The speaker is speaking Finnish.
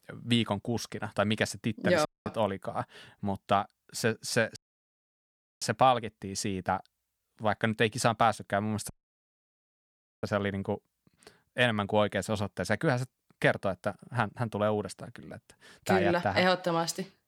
viikon kuskina, tai mikä se titteli sitten olikaan, mutta se, se, se, palkittiin siitä, vaikka nyt ei kisaan päässytkään, Mielestäni se oli niinku enemmän kuin oikeassa osoitteessa, ja kyllähän se kertoo, että hän, hän tulee uudestaan kyllä. Että kyllä, tämä ehdottomasti.